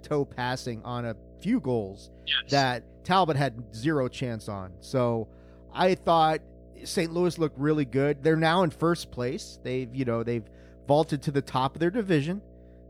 toe passing on a few goals yes. that Talbot had zero chance on. So I thought St. Louis looked really good. They're now in first place. They've you know they've vaulted to the top of their division.